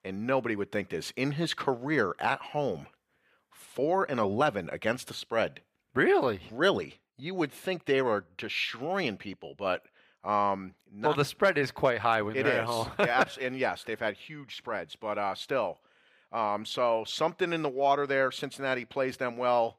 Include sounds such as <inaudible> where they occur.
and nobody would think this in his career at home, four and eleven against the spread. Really, really. You would think they were destroying people, but um, not well, the spread is quite high. With it they're is, at home. <laughs> and yes, they've had huge spreads, but uh, still, um, so something in the water there. Cincinnati plays them well.